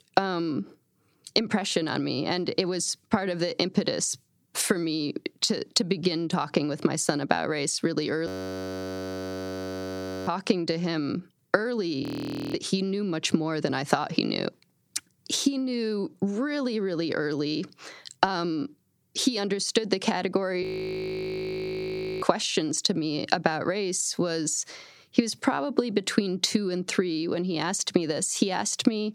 um, impression on me, and it was part of the impetus. For me to, to begin talking with my son about race really early. talking to him early that he knew much more than I thought he knew. He knew really, really early. Um, he understood the categories. questions to me about race was he was probably between two and three when he asked me this. He asked me